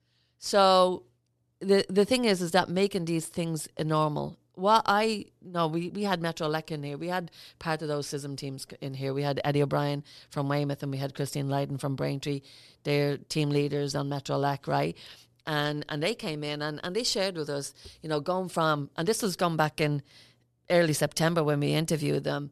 So the the thing is is that making these things normal. What I no, we, we had Metro Lec in here. We had part of those SISM teams in here. We had Eddie O'Brien from Weymouth, and we had Christine Leiden from Braintree. Their team leaders on Metro Leck, right? And, and they came in and, and they shared with us, you know, going from and this was gone back in early September when we interviewed them,